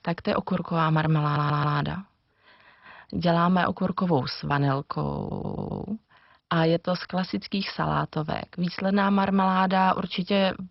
tak to je okurková marmeláda. Děláme okurkovou s vanilkou a je to z klasických salátovek. Výsledná marmeláda určitě